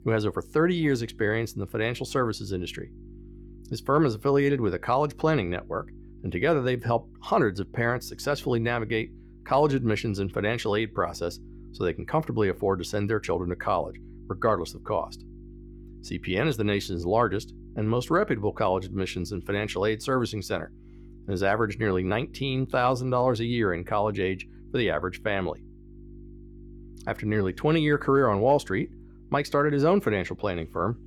who has over 30 years experience in the financial services industry. His firm is affiliated with a college planning network and together they've helped hundreds of parents successfully navigate college admissions and financial aid process so they can comfortably afford to send their children to college regardless of cost. CPN is the nation's largest and most reputable college admissions and financial aid servicing center and has averaged nearly $19,000 a year in college age for the average family. After nearly 20 year career on Wall Street, mike started his own financial planning firm,